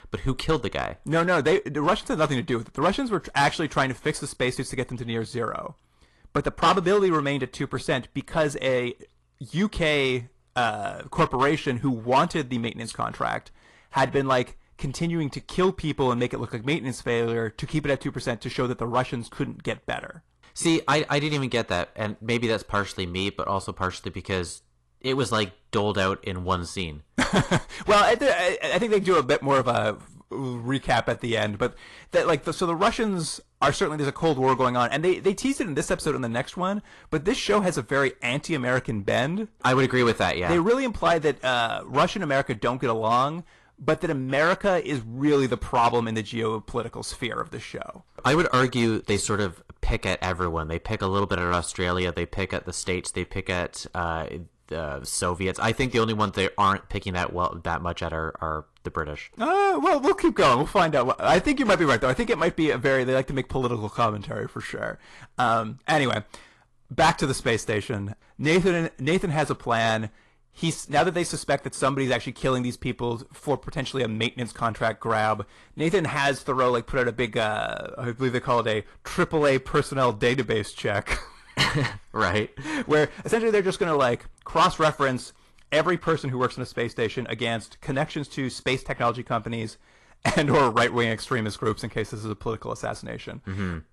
But who killed the guy? No, no. They. The Russians had nothing to do with it. The Russians were tr- actually trying to fix the spacesuits to get them to near zero, but the probability remained at two percent because a UK. Uh, corporation who wanted the maintenance contract had been like continuing to kill people and make it look like maintenance failure to keep it at 2% to show that the Russians couldn't get better. See, I, I didn't even get that. And maybe that's partially me, but also partially because it was like doled out in one scene. well, I, th- I, I think they do a bit more of a recap at the end but that like the, so the Russians are certainly there's a cold war going on and they they tease it in this episode and the next one but this show has a very anti-american bend I would agree with that yeah they really imply that uh russian america don't get along but that america is really the problem in the geopolitical sphere of the show I would argue they sort of pick at everyone they pick a little bit at australia they pick at the states they pick at uh the Soviets. I think the only ones they aren't picking that well that much at are are the British. Oh uh, well, we'll keep going. We'll find out. I think you might be right, though. I think it might be a very they like to make political commentary for sure. Um. Anyway, back to the space station. Nathan. Nathan has a plan. He's now that they suspect that somebody's actually killing these people for potentially a maintenance contract grab. Nathan has thoreau like put out a big. Uh, I believe they call it a triple A personnel database check. right where essentially they're just going to like cross-reference every person who works in a space station against connections to space technology companies and or right-wing extremist groups in case this is a political assassination mm-hmm.